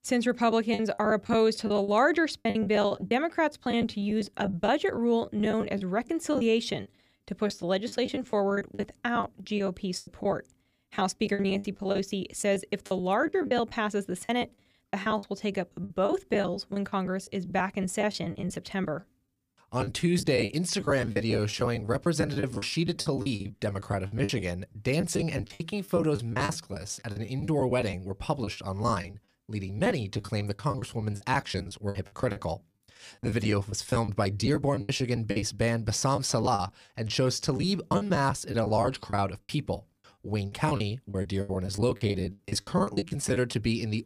Since Republicans are opposed to the larger spending bill, Democrats plan to use a budget rule known as reconciliation to push the legislation forward without GOP support. House Speaker Nancy Pelosi says if the larger bill passes the Senate, the House will take up both bills when Congress is back in session in September. On Tuesday, Instagram videos showing Representative Rashida Tlaib, Democrat of Michigan, dancing and taking photos maskless at an indoor wedding were published online. Leading many to claim the Congresswoman's actions were hypocritical. The video was filmed by Dearborn Michigan-based band Bassam Salah and shows Talib unmasked in a large crowd of people. Wayne County, where Dearborn is located, is currently considered to be in the